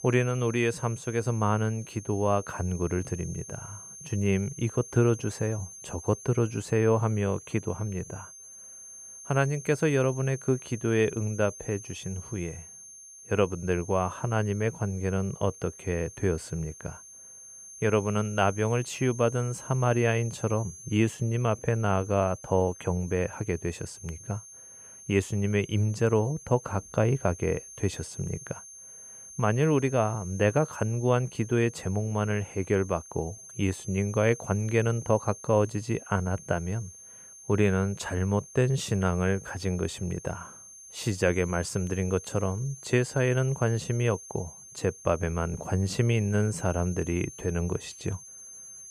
우리는 우리의 삶 속에서 많은 기도와 간구를 드립니다. 주님 이것 들어주세요 저것 들어주세요 하며 기도합니다. 하나님께서 여러분의 그 기도에 응답해 주신 후에 여러분들과 하나님의 관계는 어떻게 되었습니까? 여러분은 나병을 치유받은 사마리아인처럼 예수님 앞에 나아가 더 경배하게 되셨습니까? 예수님의 임재로 더 가까이 가게 되셨습니까? 만일 우리가 내가 간구한 기도의 제목만을 해결받고 예수님과의 관계는 더 가까워지지 않았다면 우리는 잘못된 신앙을 가진 것입니다. 시작에 말씀드린 것처럼 제사에는 관심이 없고 제밥에만 관심이 있는 사람들이 되는 것이지요.